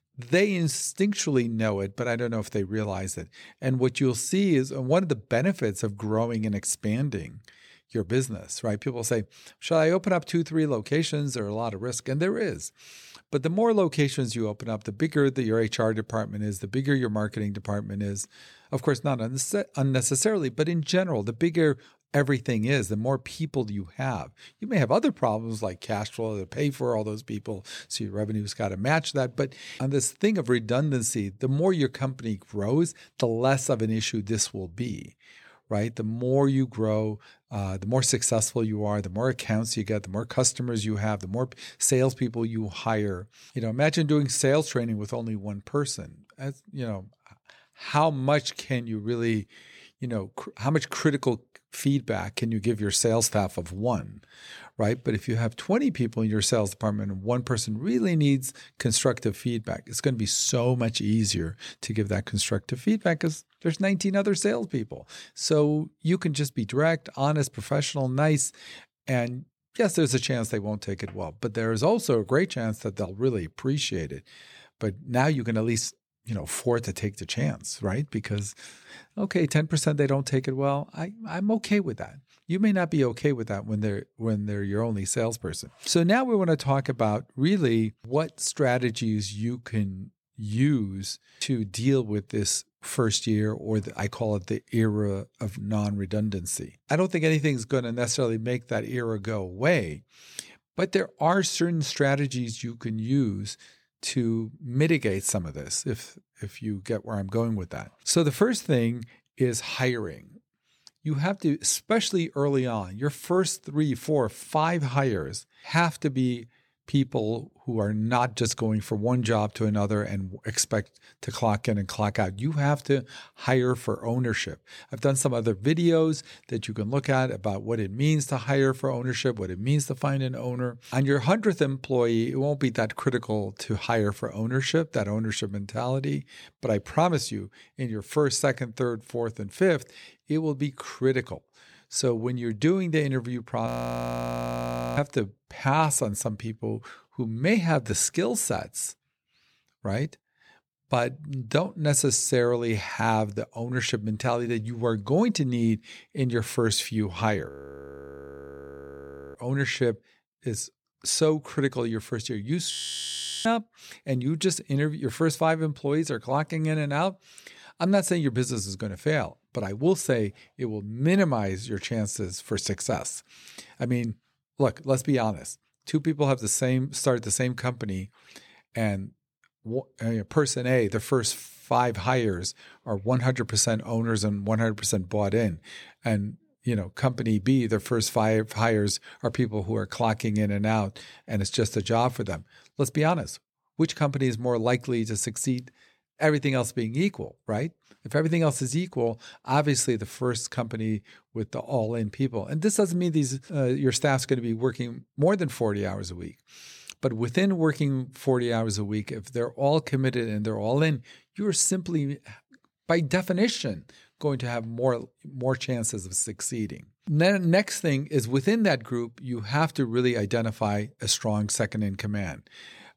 they instinctually know it, but I don't know if they realize it. And what you'll see is one of the benefits of growing and expanding. Your business, right, people say, Shall I open up two three locations there are a lot of risk, and there is, but the more locations you open up, the bigger that your HR department is, the bigger your marketing department is, of course not unnecessarily, but in general, the bigger everything is, the more people you have. You may have other problems like cash flow to pay for all those people, so your revenue's got to match that, but on this thing of redundancy, the more your company grows, the less of an issue this will be. Right. The more you grow, uh, the more successful you are. The more accounts you get, the more customers you have. The more p- salespeople you hire. You know, imagine doing sales training with only one person. As you know, how much can you really? You know, cr- how much critical feedback can you give your sales staff of one? Right. But if you have 20 people in your sales department and one person really needs constructive feedback, it's going to be so much easier to give that constructive feedback because there's 19 other salespeople. So you can just be direct, honest, professional, nice. And yes, there's a chance they won't take it well, but there is also a great chance that they'll really appreciate it. But now you can at least. You know, for it to take the chance, right? Because, okay, ten percent they don't take it well. I I'm okay with that. You may not be okay with that when they're when they're your only salesperson. So now we want to talk about really what strategies you can use to deal with this first year, or the, I call it the era of non redundancy. I don't think anything's going to necessarily make that era go away, but there are certain strategies you can use to mitigate some of this if if you get where i'm going with that so the first thing is hiring you have to especially early on your first three four five hires have to be People who are not just going from one job to another and expect to clock in and clock out. You have to hire for ownership. I've done some other videos that you can look at about what it means to hire for ownership, what it means to find an owner. On your hundredth employee, it won't be that critical to hire for ownership, that ownership mentality. But I promise you in your first, second, third, fourth and fifth, it will be critical. So, when you're doing the interview process, have to pass on some people who may have the skill sets, right? But don't necessarily have the ownership mentality that you are going to need in your first few hires. ownership is so critical your first year. You screw one up and you just interview, your first five employees are clocking in and out i'm not saying your business is going to fail but i will say it will minimize your chances for success i mean look let's be honest two people have the same start the same company and person a the first five hires are 100% owners and 100% bought in and you know company b the first five hires are people who are clocking in and out and it's just a job for them let's be honest which company is more likely to succeed Everything else being equal, right? If everything else is equal, obviously the first company with the all-in people. And this doesn't mean these uh, your staffs going to be working more than forty hours a week, but within working forty hours a week, if they're all committed and they're all in, you're simply, by definition, going to have more more chances of succeeding. And then next thing is within that group, you have to really identify a strong second in command.